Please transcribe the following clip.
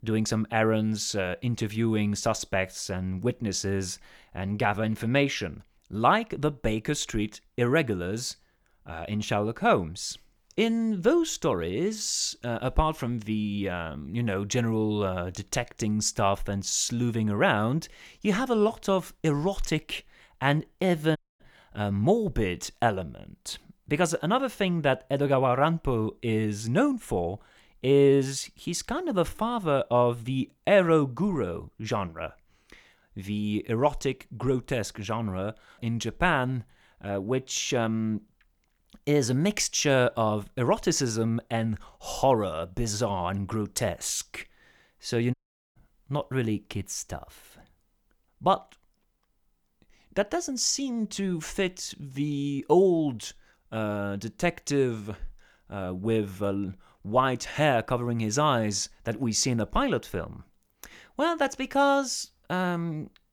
doing some errands, uh, interviewing suspects and witnesses and gather information, like the Baker Street Irregulars uh, in Sherlock Holmes. In those stories, uh, apart from the, um, you know, general uh, detecting stuff and sleuthing around, you have a lot of erotic and even uh, morbid element. Because another thing that Edogawa Ranpo is known for is he's kind of a father of the eroguro genre, the erotic, grotesque genre in Japan, uh, which... Um, is a mixture of eroticism and horror, bizarre and grotesque. So you know, not really kid stuff. But that doesn't seem to fit the old uh, detective uh, with uh, white hair covering his eyes that we see in the pilot film. Well, that's because um,